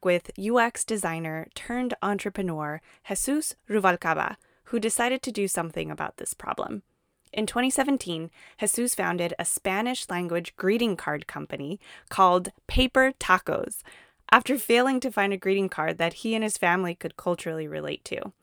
with ux designer turned entrepreneur jesús ruvalcaba who decided to do something about this problem in 2017, Jesus founded a Spanish language greeting card company called Paper Tacos after failing to find a greeting card that he and his family could culturally relate to.